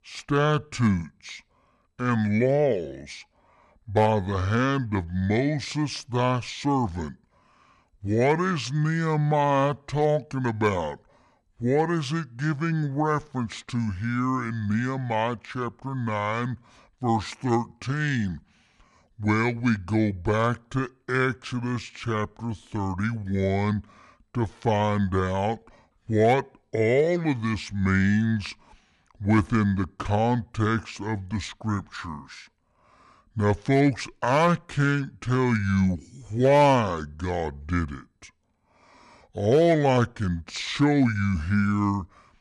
statutes, and laws by the hand of Moses thy servant. What is Nehemiah talking about? What is it giving reference to here in Nehemiah chapter 9, verse 13? Well, we go back to Exodus chapter 31 to find out what all of this means within the context of the scriptures. Now, folks, I can't tell you why God did it. All I can show you here, uh,